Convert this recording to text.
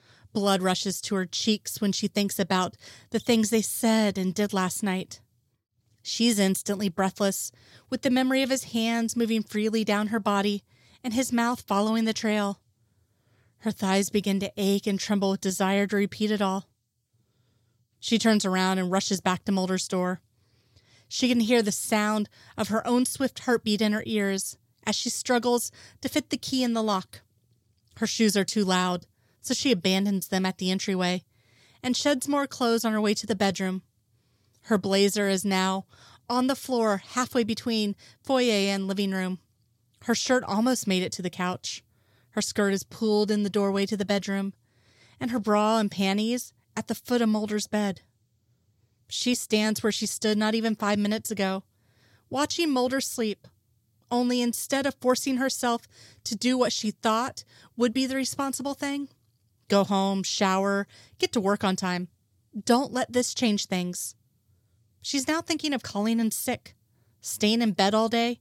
Blood rushes to her cheeks when she thinks about the things they said and did last night. She's instantly breathless, with the memory of his hands moving freely down her body and his mouth following the trail. Her thighs begin to ache and tremble with desire to repeat it all. She turns around and rushes back to Mulder's door. She can hear the sound of her own swift heartbeat in her ears as she struggles to fit the key in the lock. Her shoes are too loud, so she abandons them at the entryway and sheds more clothes on her way to the bedroom. Her blazer is now on the floor halfway between foyer and living room. Her shirt almost made it to the couch. Her skirt is pulled in the doorway to the bedroom, and her bra and panties at the foot of Mulder's bed. She stands where she stood not even five minutes ago, watching Mulder sleep, only instead of forcing herself to do what she thought would be the responsible thing. Go home, shower, get to work on time. Don't let this change things. She's now thinking of calling in sick, staying in bed all day,